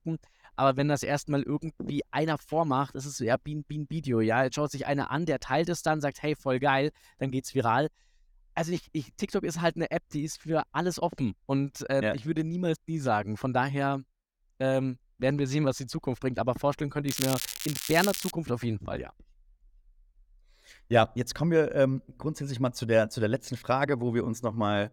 Aber wenn das erstmal irgendwie einer vormacht, das ist es so, ja ein Video, ja. Jetzt schaut sich einer an, der teilt es, dann sagt hey, voll geil, dann geht's viral. Also ich, ich, TikTok ist halt eine App, die ist für alles offen. Und ähm, ja. ich würde niemals nie sagen. Von daher. ähm, werden wir sehen, was die Zukunft bringt. Aber vorstellen könnte ich es mir in ferner Zukunft auf jeden Fall, ja. Ja, jetzt kommen wir ähm, grundsätzlich mal zu der, zu der letzten Frage, wo wir uns nochmal